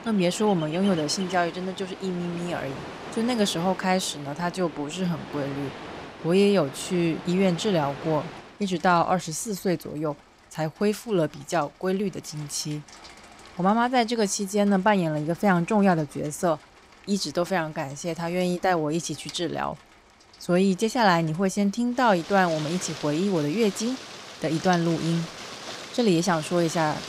更别说我们拥有的性教育真的就是一咪咪而已。就那个时候开始呢，他就不是很规律。我也有去医院治疗过，一直到二十四岁左右才恢复了比较规律的经期。我妈妈在这个期间呢，扮演了一个非常重要的角色，一直都非常感谢她愿意带我一起去治疗。所以接下来你会先听到一段我们一起回忆我的月经的一段录音。这里也想说一下